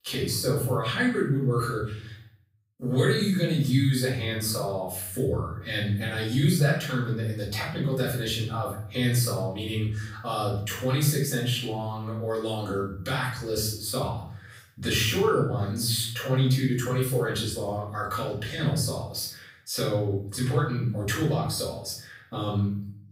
case. So for a hybrid woodworker. What are you going to use a handsaw for? And and I use that term in the in the technical definition of handsaw, meaning a twenty six inch long or longer backless saw. The shorter ones, twenty two to twenty four inches long, are called panel saws. So it's important or toolbox saws. Um,